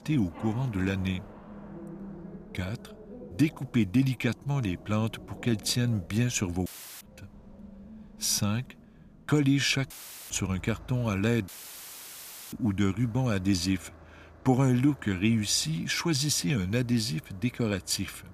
au courant de l'année. 4. Découpez délicatement les plantes pour qu'elles tiennent bien sur vos cartes. 5. Collez chaque plante sur un carton à l'aide ou de ruban adhésif. Pour un look réussi, choisissez un adhésif décoratif.